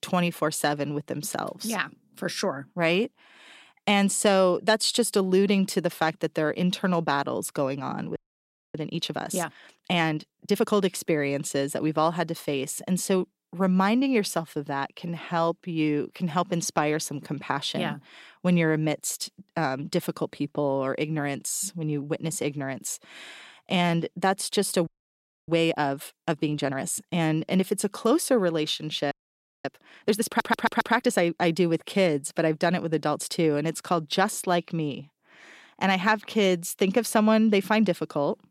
24-7 with themselves yeah for sure right and so that's just alluding to the fact that there are internal battles going on within each of us yeah. and difficult experiences that we've all had to face and so reminding yourself of that can help you can help inspire some compassion yeah. when you're amidst um, difficult people or ignorance when you witness ignorance and that's just a way of of being generous and and if it's a closer relationship there's this practice i i do with kids but i've done it with adults too and it's called just like me and i have kids think of someone they find difficult